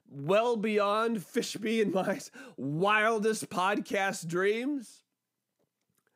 well beyond Fishbee and my wildest podcast dreams